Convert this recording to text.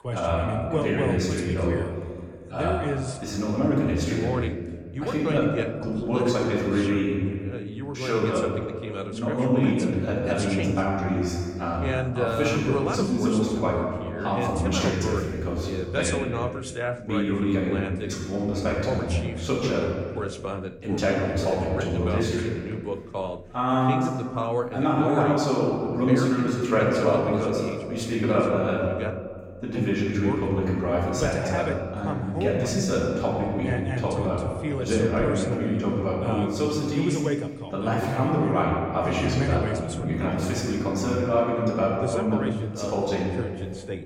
imperial history, or um, this is North American history? And I think that the works like this really show that not only are, th- are these boundaries um, artificial, but in some ways they're also quite harmful and restrictive because they mean you're only getting this one perspective on such a integral topic to world history. And and that I mean that also runs through as a thread as well, because you speak about the the division between public and private sector. And yet this is a topic we talk about today, right? You know what I mean? We talk about government subsidies. The left and the right have issues with that. You know what I mean? You can have a fiscally conservative argument about the government supporting